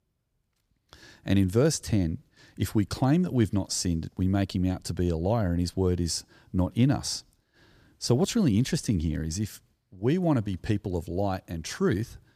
And in verse 10, if we claim that we've not sinned, we make Him out to be a liar and His word is not in us. So, what's really interesting here is if we want to be people of light and truth,